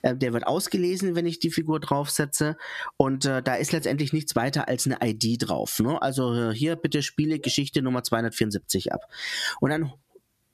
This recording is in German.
der wird ausgelesen wenn ich die figur draufsetze und äh, da ist letztendlich nichts weiter als eine id drauf ne? also äh, hier bitte spiele geschichte nummer 274 ab und dann